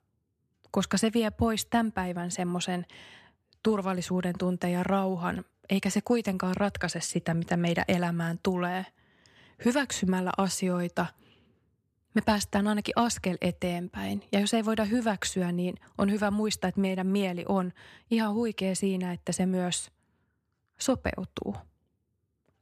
koska se vie pois tämän päivän semmoisen turvallisuuden tunteen ja rauhan, eikä se kuitenkaan ratkaise sitä, mitä meidän elämään tulee. Hyväksymällä asioita me päästään ainakin askel eteenpäin. Ja jos ei voida hyväksyä, niin on hyvä muistaa, että meidän mieli on ihan huikea siinä, että se myös sopeutuu.